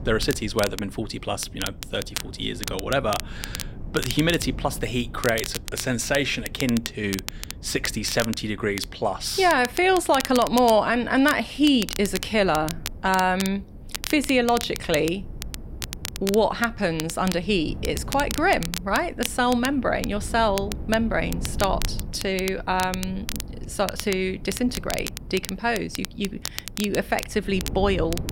there are cities where they've been 40 plus you know 30 40 years ago whatever but the humidity plus the heat creates a, a sensation akin to 60 70 degrees plus yeah it feels like a lot more and and that heat is a killer um physiologically what happens under heat is quite grim right the cell membrane your cell membranes start to um, start to disintegrate decompose you you you effectively boil